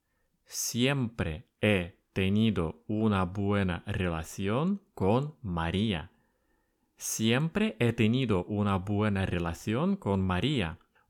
Siempre he tenido con Мария. Siempre una buena con Мария.